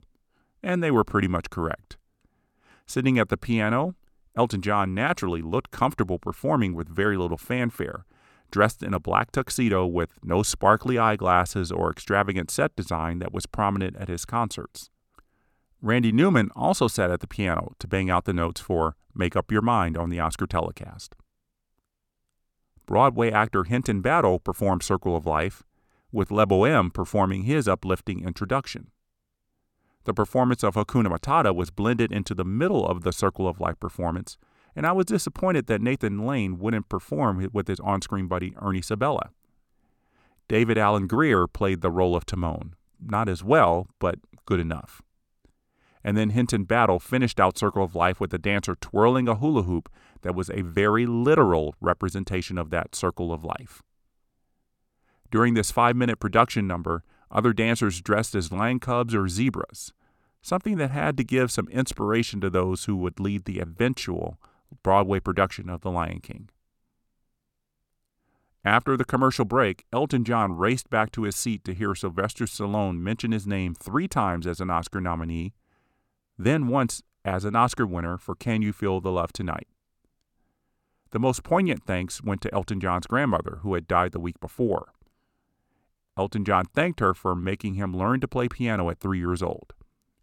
and they were pretty much correct. Sitting at the piano, Elton John naturally looked comfortable performing with very little fanfare, dressed in a black tuxedo with no sparkly eyeglasses or extravagant set design that was prominent at his concerts. Randy Newman also sat at the piano to bang out the notes for Make Up Your Mind on the Oscar telecast. Broadway actor Hinton Battle performed Circle of Life, with Lebo M. performing his uplifting introduction. The performance of Hakuna Matata was blended into the middle of the Circle of Life performance, and I was disappointed that Nathan Lane wouldn't perform with his on-screen buddy Ernie Sabella. David Allen Greer played the role of Timon, not as well, but good enough. And then Hinton Battle finished out Circle of Life with a dancer twirling a hula hoop that was a very literal representation of that circle of life. During this five minute production number, other dancers dressed as lion cubs or zebras, something that had to give some inspiration to those who would lead the eventual Broadway production of The Lion King. After the commercial break, Elton John raced back to his seat to hear Sylvester Stallone mention his name three times as an Oscar nominee. Then, once as an Oscar winner for Can You Feel the Love Tonight? The most poignant thanks went to Elton John's grandmother, who had died the week before. Elton John thanked her for making him learn to play piano at three years old,